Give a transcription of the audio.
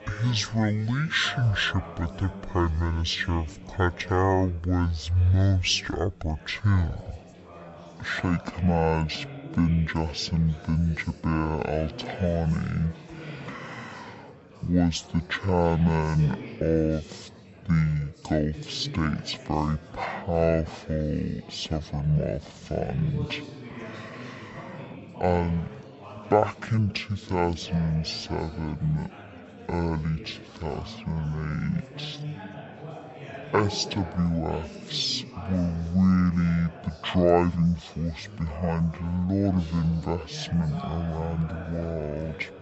his relationship with the prime minister of Qatar was most opportune. Sheikh Hamad bin Jassim bin Jaber Al Thani was the chairman of the Gulf States very powerful sovereign wealth fund. Um back in 2007 early 2008 SWFs were really the driving force behind a lot of investment around the world,